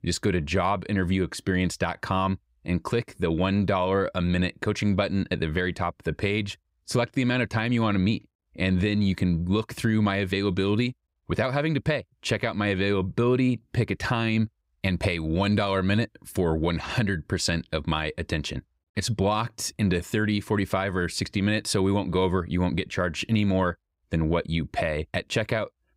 just go to jobinterviewexperience.com and click the $1 a minute coaching button at the very top of the page. Select the amount of time you want to meet, and then you can look through my availability without having to pay. Check out my availability, pick a time. And pay $1 a minute for 100% of my attention. It's blocked into 30, 45, or 60 minutes. So we won't go over. You won't get charged any more than what you pay at checkout.